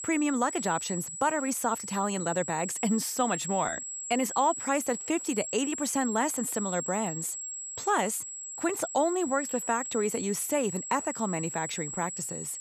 premium luggage options, buttery soft Italian leather bags, and so much more. And is all priced at 50 to 80% less than similar brands. Plus, Quince only works with factories that use safe and ethical manufacturing practices.